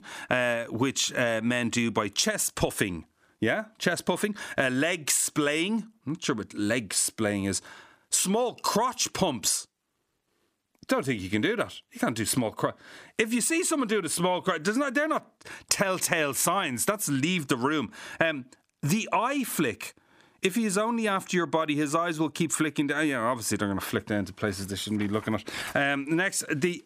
which uh, men do by chest puffing. Yeah, chest puffing, uh, leg splaying. I'm not sure what leg splaying is. Small crotch pumps. Don't think you can do that. You can't do small crotch. If you see someone do the small crotch, doesn't they're not telltale signs? That's leave the room. Um, the eye flick. If he is only after your body, his eyes will keep flicking down. Yeah, obviously, they're going to flick down to places they shouldn't be looking at. Um, Next, the